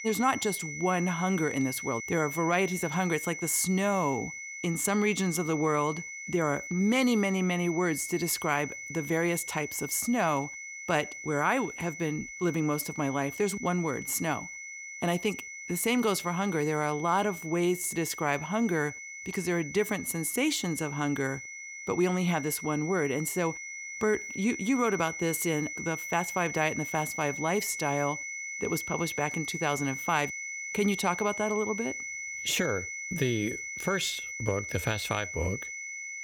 there's not just one hunger in this world there are varieties of hunger it's like the snow in some regions of the world there are many many many words to describe the various types of snow but where i have been living most of my life there's one word snow and i think the same goes for hunger there are a lot of ways to describe hunger because there are different sensations of hunger but we only have this one word and so Bert, you, you wrote about this in the Fast Five Diet and the Fast Five Lifestyle that was published back in 2005. Can you talk about that a little bit? Sure. The first book, the Fast Five book,